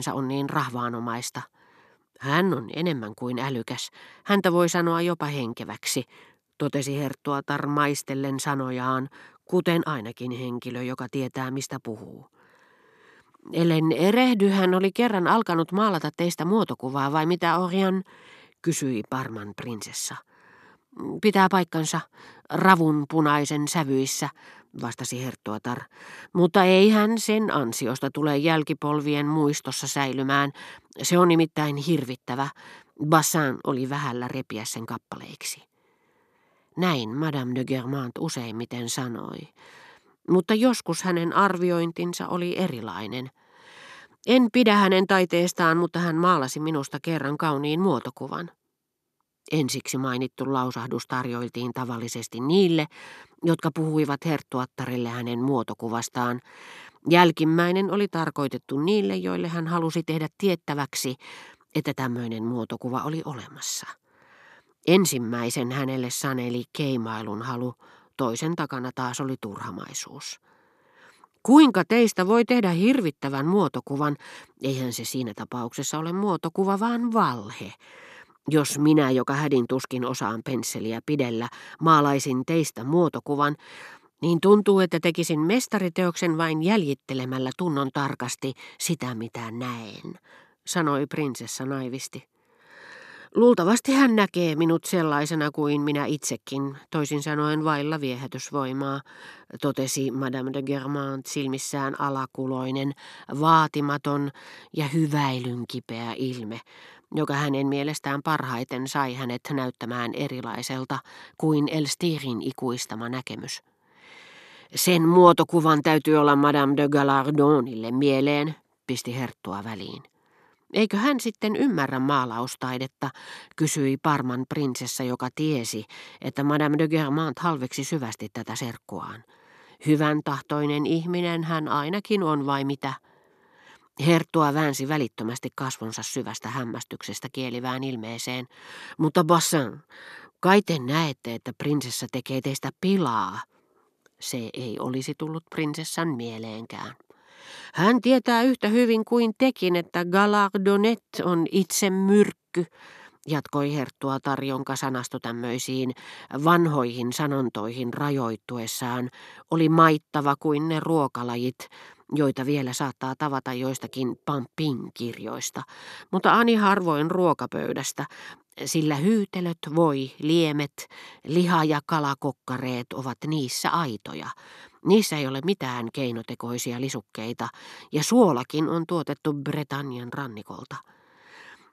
on niin rahvaanomaista. Hän on enemmän kuin älykäs. Häntä voi sanoa jopa henkeväksi, totesi Herttua tarmaistellen sanojaan, kuten ainakin henkilö, joka tietää, mistä puhuu. Elen erehdy, hän oli kerran alkanut maalata teistä muotokuvaa, vai mitä, orjan? kysyi Parman prinsessa. Pitää paikkansa ravun punaisen sävyissä, vastasi Herttuatar. Mutta ei hän sen ansiosta tule jälkipolvien muistossa säilymään. Se on nimittäin hirvittävä. Bassan oli vähällä repiä sen kappaleiksi. Näin Madame de Germant useimmiten sanoi mutta joskus hänen arviointinsa oli erilainen. En pidä hänen taiteestaan, mutta hän maalasi minusta kerran kauniin muotokuvan. Ensiksi mainittu lausahdus tarjoiltiin tavallisesti niille, jotka puhuivat herttuattarille hänen muotokuvastaan. Jälkimmäinen oli tarkoitettu niille, joille hän halusi tehdä tiettäväksi, että tämmöinen muotokuva oli olemassa. Ensimmäisen hänelle saneli keimailun halu, Toisen takana taas oli turhamaisuus. Kuinka teistä voi tehdä hirvittävän muotokuvan? Eihän se siinä tapauksessa ole muotokuva vaan valhe. Jos minä, joka hädin tuskin osaan pensseliä pidellä, maalaisin teistä muotokuvan, niin tuntuu, että tekisin mestariteoksen vain jäljittelemällä tunnon tarkasti sitä, mitä näen, sanoi prinsessa naivisti. Luultavasti hän näkee minut sellaisena kuin minä itsekin, toisin sanoen vailla viehätysvoimaa, totesi Madame de Germain silmissään alakuloinen, vaatimaton ja hyväilyn kipeä ilme, joka hänen mielestään parhaiten sai hänet näyttämään erilaiselta kuin Elstirin ikuistama näkemys. Sen muotokuvan täytyy olla Madame de Gallardonille mieleen, pisti herttua väliin. Eikö hän sitten ymmärrä maalaustaidetta? kysyi Parman prinsessa, joka tiesi, että Madame de Germain halveksi syvästi tätä serkkuaan. Hyvän tahtoinen ihminen hän ainakin on, vai mitä? Hertua väänsi välittömästi kasvonsa syvästä hämmästyksestä kielivään ilmeeseen. Mutta Bassan, kai te näette, että prinsessa tekee teistä pilaa, se ei olisi tullut prinsessan mieleenkään. Hän tietää yhtä hyvin kuin tekin, että Galardonet on itse myrkky, jatkoi Herttua tarjonka sanasto tämmöisiin vanhoihin sanontoihin rajoittuessaan. Oli maittava kuin ne ruokalajit joita vielä saattaa tavata joistakin pampin kirjoista mutta ani harvoin ruokapöydästä, sillä hyytelöt, voi, liemet, liha- ja kalakokkareet ovat niissä aitoja. Niissä ei ole mitään keinotekoisia lisukkeita, ja suolakin on tuotettu Bretannian rannikolta.